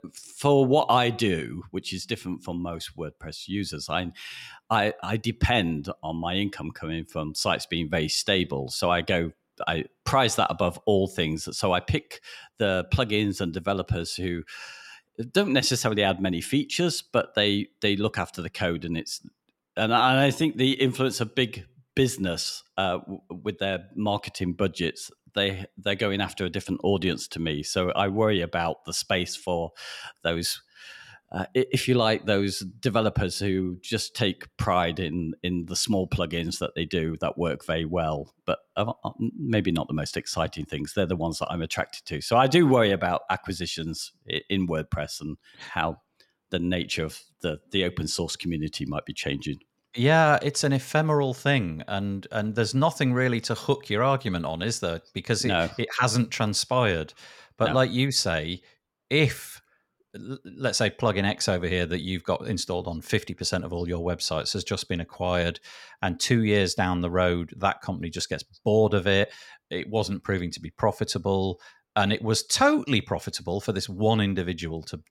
for what i do which is different from most wordpress users i i i depend on my income coming from sites being very stable so i go i prize that above all things so i pick the plugins and developers who don't necessarily add many features but they they look after the code and it's and i, and I think the influence of big Business uh, w- with their marketing budgets, they, they're going after a different audience to me. So I worry about the space for those, uh, if you like, those developers who just take pride in, in the small plugins that they do that work very well, but uh, maybe not the most exciting things. They're the ones that I'm attracted to. So I do worry about acquisitions in WordPress and how the nature of the, the open source community might be changing yeah it's an ephemeral thing and, and there's nothing really to hook your argument on is there because it, no. it hasn't transpired but no. like you say if let's say plug in x over here that you've got installed on 50% of all your websites has just been acquired and two years down the road that company just gets bored of it it wasn't proving to be profitable and it was totally profitable for this one individual to,